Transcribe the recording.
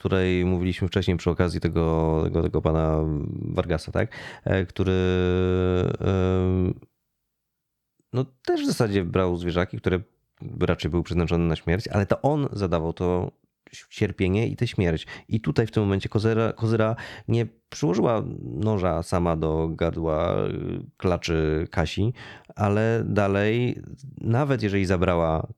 mówiliśmy wcześniej przy okazji tego, tego, tego pana Vargasa, tak? E, który. E, no, też w zasadzie brał zwierzaki, które by raczej były przeznaczone na śmierć, ale to on zadawał to. Cierpienie i tę śmierć. I tutaj w tym momencie kozera nie przyłożyła noża sama do gadła, yy, klaczy Kasi, ale dalej nawet jeżeli zabrała